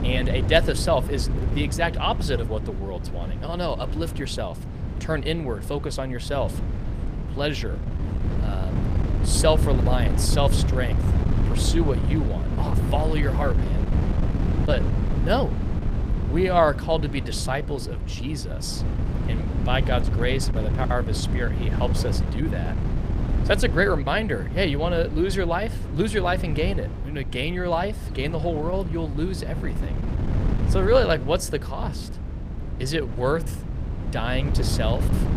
And a death of self is the exact opposite of what the world's wanting. Oh no, uplift yourself, turn inward, focus on yourself, pleasure, um, self reliance, self strength pursue what you want Oh, follow your heart man but no we are called to be disciples of jesus and by god's grace and by the power of his spirit he helps us do that so that's a great reminder yeah you want to lose your life lose your life and gain it when you want to gain your life gain the whole world you'll lose everything so really like what's the cost is it worth dying to self